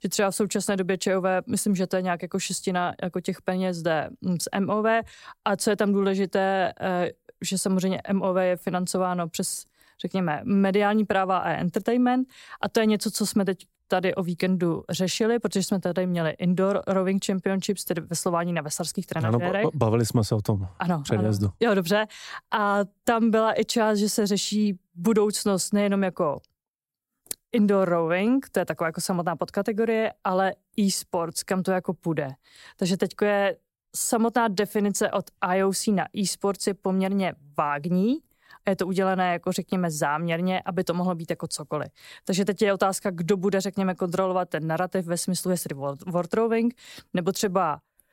že třeba v současné době ČOV, myslím, že to je nějak jako šestina jako těch peněz zde z MOV. A co je tam důležité, že samozřejmě MOV je financováno přes řekněme, mediální práva a entertainment a to je něco, co jsme teď tady o víkendu řešili, protože jsme tady měli Indoor Rowing Championships, tedy veslování na vesarských Ano, Bavili jsme se o tom ano, předjezdu. Ano, jo dobře. A tam byla i část, že se řeší budoucnost nejenom jako Indoor Rowing, to je taková jako samotná podkategorie, ale e-sports, kam to jako půjde. Takže teďko je samotná definice od IOC na e-sports je poměrně vágní, a je to udělané, jako řekněme záměrně, aby to mohlo být jako cokoliv. Takže teď je otázka, kdo bude řekněme kontrolovat ten narrativ ve smyslu jestli Rowing, nebo třeba